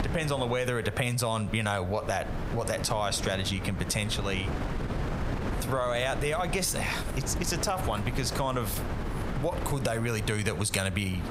depends on the weather. It depends on you know what that what that tire strategy can potentially throw out there. I guess it's it's a tough one because kind of what could they really do that was going to be